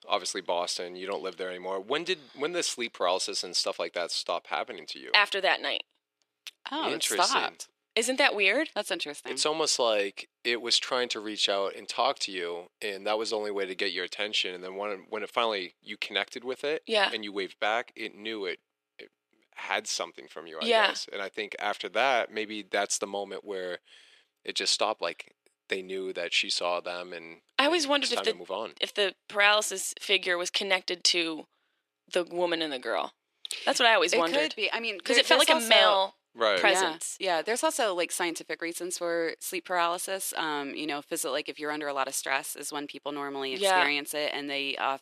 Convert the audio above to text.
obviously boston you don't live there anymore when did when the sleep paralysis and stuff like that stop happening to you after that night oh interesting stop. isn't that weird that's interesting it's almost like it was trying to reach out and talk to you and that was the only way to get your attention and then when, when it finally you connected with it yeah and you waved back it knew it had something from you yes yeah. and i think after that maybe that's the moment where it just stopped like they knew that she saw them and i always and wondered time if, the, to move on. if the paralysis figure was connected to the woman and the girl that's what i always it wondered could be. i mean because it felt like also- a male Right. presence yeah. yeah there's also like scientific reasons for sleep paralysis um, you know physical like if you're under a lot of stress is when people normally experience yeah. it and they